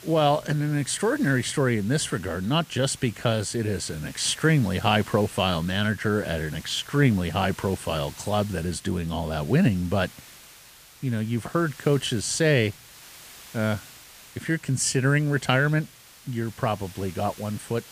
well and an extraordinary story in this regard not just because it is an extremely high profile manager at an extremely high profile club that is doing all that winning but you know you've heard coaches say uh, if you're considering retirement you're probably got one foot